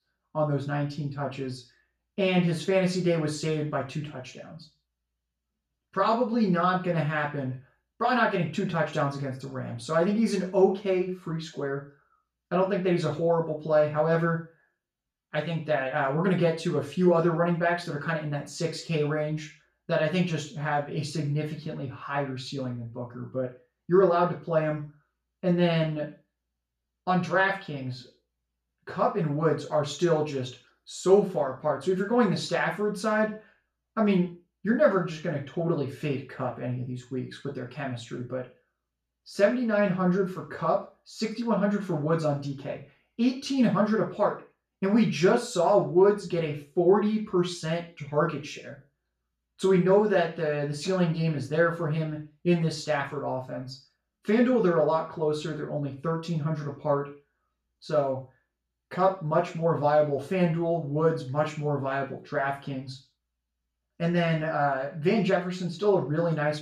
on those 19 touches. And his fantasy day was saved by two touchdowns. Probably not going to happen. Probably not getting two touchdowns against the Rams. So I think he's an okay free square. I don't think that he's a horrible play. However, I think that uh, we're going to get to a few other running backs that are kind of in that 6K range that I think just have a significantly higher ceiling than Booker. But you're allowed to play him. And then on DraftKings, Cup and Woods are still just. So far apart. So, if you're going the Stafford side, I mean, you're never just going to totally fade Cup any of these weeks with their chemistry. But 7,900 for Cup, 6,100 for Woods on DK, 1,800 apart. And we just saw Woods get a 40% target share. So, we know that the, the ceiling game is there for him in this Stafford offense. FanDuel, they're a lot closer. They're only 1,300 apart. So, cup much more viable FanDuel Woods much more viable DraftKings and then uh, Van Jefferson still a really nice